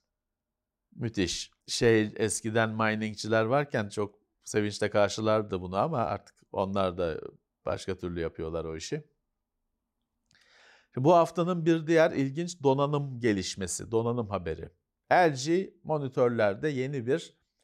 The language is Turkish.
Müthiş. Şey eskiden miningçiler varken çok sevinçle karşılardı bunu ama artık onlar da başka türlü yapıyorlar o işi. Bu haftanın bir diğer ilginç donanım gelişmesi, donanım haberi. LG monitörlerde yeni bir